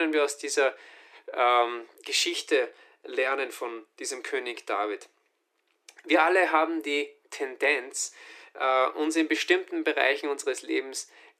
wir aus dieser ähm, Geschichte lernen von diesem König David? Wir alle haben die Tendenz, äh, uns in bestimmten Bereichen unseres Lebens